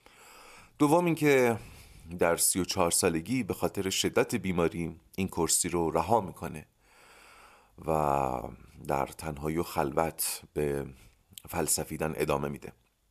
دوم اینکه در 34 سالگی به خاطر شدت بیماری این کرسی رو رها میکنه و در تنهایی و خلوت به فلسفیدن ادامه میده